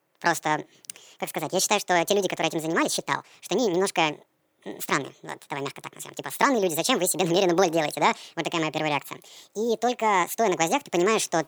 просто, как сказать, я считаю, что те люди, которые этим занимались, считал, что они немножко странные, вот, давай мягко так назовем, типа, странные люди, зачем вы себе намеренно боль делаете, да? Вот такая моя первая реакция. И только стоя на гвоздях, ты понимаешь, что